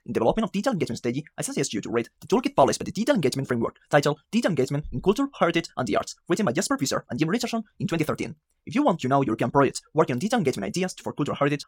in the development of a digital engagement strategy i suggest you to read the toolkit published by the digital engagement framework titled digital engagement in culture heritage and the arts Written by Jasper Visser and Jim Richardson in 2013. If you want to know European projects working on digital engagement ideas for cultural heritage,